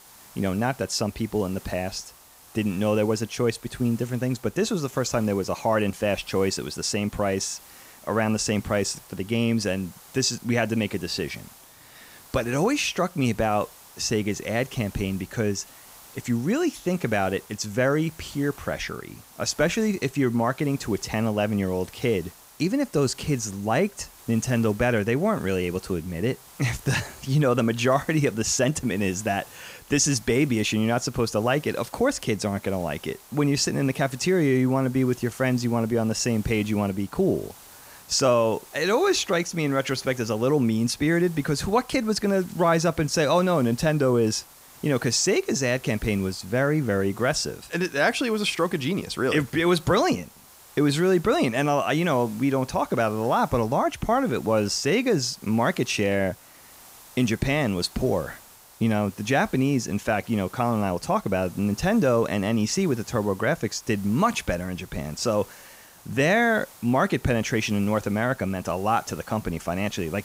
You know, not that some people in the past didn't know there was a choice between different things, but this was the first time there was a hard and fast choice, it was the same price, around the same price for the games and this is we had to make a decision. But it always struck me about Sega's ad campaign because if you really think about it, it's very peer pressurey, especially if you're marketing to a 10-11 year old kid. Even if those kids liked Nintendo better, they weren't really able to admit it. If the, you know the majority of the sentiment is that this is babyish and you're not supposed to like it, of course kids aren't going to like it. When you're sitting in the cafeteria, you want to be with your friends, you want to be on the same page, you want to be cool. So, it always strikes me in retrospect as a little mean-spirited because what kid was going to rise up and say, "Oh no, Nintendo is you know, because Sega's ad campaign was very, very aggressive, and it actually was a stroke of genius. Really, it, it was brilliant. It was really brilliant. And I, you know, we don't talk about it a lot, but a large part of it was Sega's market share in Japan was poor. You know, the Japanese, in fact, you know, Colin and I will talk about it. Nintendo and NEC with the Turbo Graphics did much better in Japan. So. Their market penetration in North America meant a lot to the company financially.